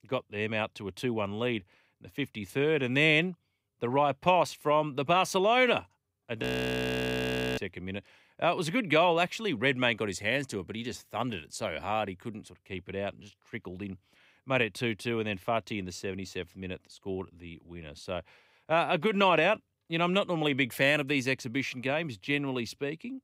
got them out to a 2-1 lead in the 53rd. And then the right pass from the Barcelona at 72nd minute. Uh, it was a good goal, actually. Redman got his hands to it, but he just thundered it so hard he couldn't sort of keep it out and just trickled in. Made it 2-2, and then Fati in the 77th minute scored the winner. So uh, a good night out. You know, I'm not normally a big fan of these exhibition games, generally speaking,